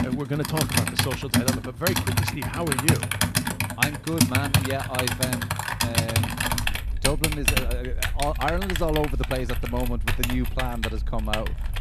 we're going to talk about the social dilemma but very quickly steve how are you i'm good man yeah i've um um Dublin is uh, Ireland is all over the place at the moment with the new plan that has come out